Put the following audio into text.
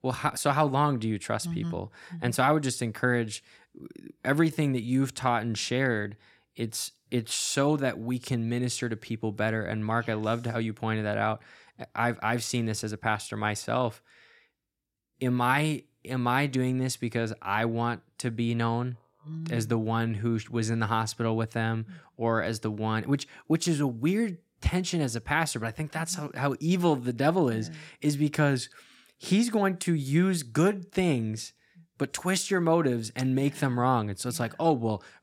Well, how, so how long do you trust mm-hmm. people? Mm-hmm. And so I would just encourage everything that you've taught and shared, it's it's so that we can minister to people better. And Mark, yes. I loved how you pointed that out. I've I've seen this as a pastor myself. Am I am I doing this because I want to be known mm-hmm. as the one who was in the hospital with them mm-hmm. or as the one which which is a weird Tension as a pastor, but I think that's how, how evil the devil is, is because he's going to use good things but twist your motives and make them wrong. And so it's like, oh, well,